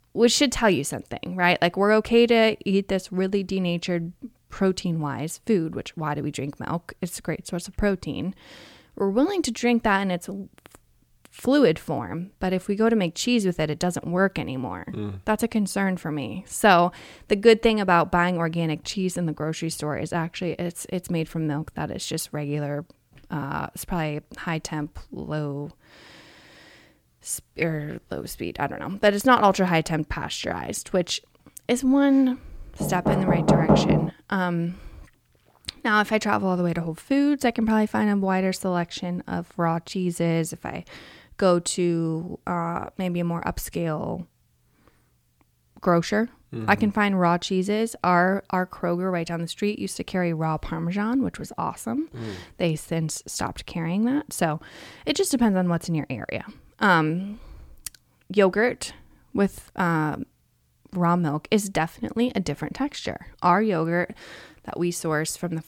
Which should tell you something, right? Like we're okay to eat this really denatured Protein-wise, food. Which why do we drink milk? It's a great source of protein. We're willing to drink that in its fluid form, but if we go to make cheese with it, it doesn't work anymore. Mm. That's a concern for me. So the good thing about buying organic cheese in the grocery store is actually it's it's made from milk that is just regular. Uh, it's probably high temp, low sp- or low speed. I don't know, but it's not ultra high temp pasteurized, which is one step in the right direction um now if i travel all the way to whole foods i can probably find a wider selection of raw cheeses if i go to uh maybe a more upscale grocer mm-hmm. i can find raw cheeses our our kroger right down the street used to carry raw parmesan which was awesome mm. they since stopped carrying that so it just depends on what's in your area um yogurt with uh, Raw milk is definitely a different texture. Our yogurt that we source from the